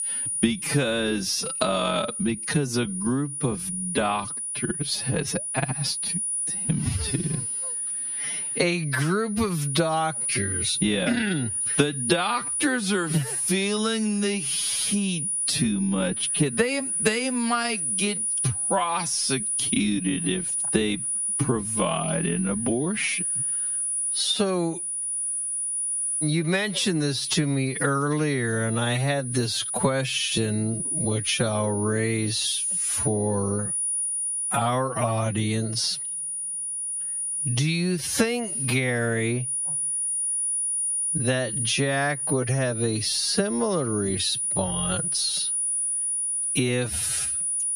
because uh, because a group of doctors has asked him to. a group of doctors. Yeah. the doctors are feeling the heat too much. They they might get prosecuted if they provide an abortion. So you mentioned this to me earlier and I had this question which I'll raise for our audience. Do you think Gary that Jack would have a similar response if